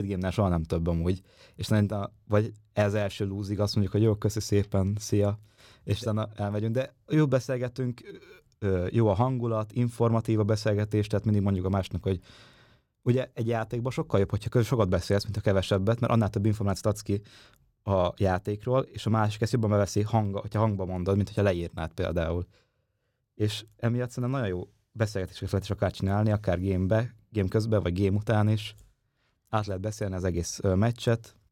gémnál soha nem több amúgy, és nem, a vagy ez első lúzig, azt mondjuk, hogy jó, köszi szépen, szia, és utána elmegyünk, de jó beszélgetünk, jó a hangulat, informatív a beszélgetés, tehát mindig mondjuk a másnak, hogy Ugye egy játékban sokkal jobb, hogyha sokat beszélsz, mint a kevesebbet, mert annál több információt adsz ki, a játékról, és a másik ezt jobban beveszi, hanga, hogyha hangba mondod, mint hogyha leírnád például. És emiatt szerintem nagyon jó beszélgetéseket lehet is akár csinálni, akár gémbe, gém game közben, vagy gém után is. Át lehet beszélni az egész meccset.